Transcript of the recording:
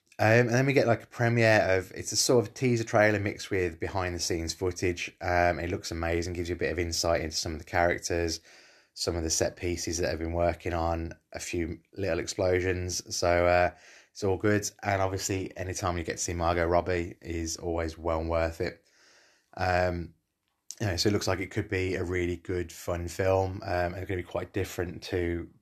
Um, and then we get like a premiere of it's a sort of teaser trailer mixed with behind the scenes footage. Um, it looks amazing, gives you a bit of insight into some of the characters some of the set pieces that I've been working on, a few little explosions. So uh, it's all good. And obviously anytime you get to see Margot Robbie is always well worth it. Um you yeah, so it looks like it could be a really good fun film um and it's gonna be quite different to